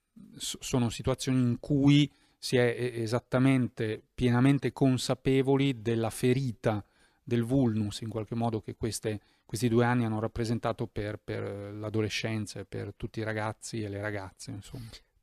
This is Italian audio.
sono situazioni in cui si è esattamente pienamente consapevoli della ferita, del vulnus, in qualche modo, che queste, questi due anni hanno rappresentato per, per l'adolescenza e per tutti i ragazzi e le ragazze. Insomma.